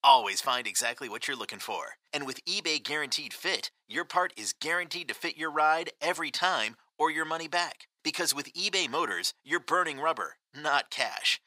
always find exactly what you're looking for. And with eBay Guaranteed Fit, your part is guaranteed to fit your ride every time or your money back. Because with eBay Motors, you're burning rubber, not cash.